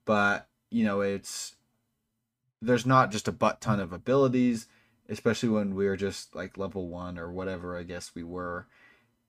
But you know, it's there's not just a butt ton of abilities, especially when we were just like level one or whatever, I guess we were.